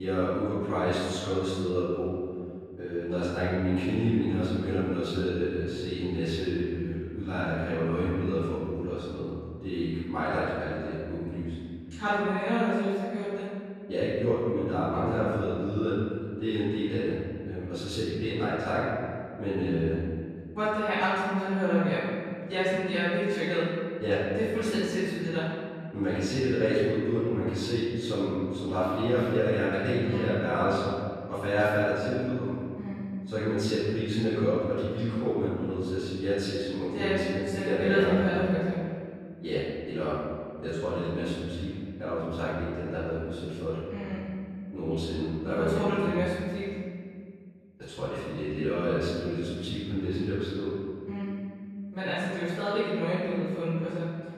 overpriced skodsteder at bo. Øh, når jeg snakker med mine kvindelige veninder, så begynder man også at øh, se en masse øh, udlejere, der kræver nøgenbilleder for at bo der og sådan noget. Det er ikke mig, der er ekspert i det, åbenlyst. Har du veninder, der så har gjort det? Jeg har ikke gjort det, men der er mange, ja, der... der har fået at vide, at, at, det er en del af det. Øhm, og så siger de pænt nej, tak. Men, øh... What the hell? Jeg har aldrig nogensinde hørt om. Jeg, jeg er, sådan, jeg, er, virkelig chokeret. Ja. Det er fuldstændig sindssygt, det der. Man kan se det dræs mod bunden, man kan se, som, som der er flere og flere, der gerne vil have mm. de her værelser, og færre og færre, der tilbyder dem. Mm. Så kan man se, at priserne går op, og de vilkår, man bliver nødt til at sige ja til, som ung menneske. Det er menneske, sende et billede være. af din patter, for eksempel. Ja, eller jeg tror, det er lidt mere subtilt. Jeg er jo som sagt ikke den, der har været udsat for det. Mm-hmm. Nogensinde. Hvor tror du, lige... det er mere subtilt? Jeg tror, det er, fordi det er lettere at skrive lidt subtilt på en messengerbesked. Mm. Men altså, det er jo stadigvæk et nøgenbillede. For en... altså,